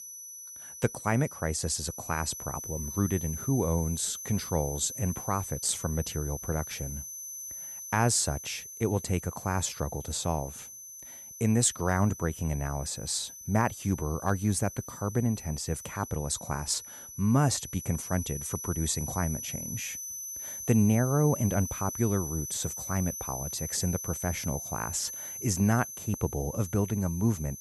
The climate crisis is a class problem rooted in who owns, controls, and profits from material production. As such, it will take a class struggle to solve. In this groundbreaking analysis, Matt Huber argues that the carbon intensive capitalist class must be confronted for producing climate change. The narrow and unpopular roots of climate politics in the professional class is not capable of building a movement